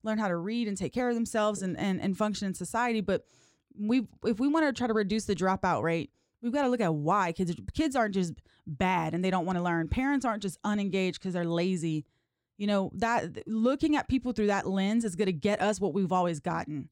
learn how to read and take care of themselves and and, and function in society but We've, if we want to try to reduce the dropout rate we've got to look at why kids kids aren't just bad and they don't want to learn parents aren't just unengaged cuz they're lazy you know that looking at people through that lens is going to get us what we've always gotten